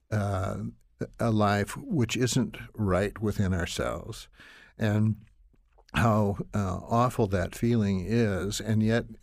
a life which isn't right within ourselves, and. How uh, awful that feeling is, and yet,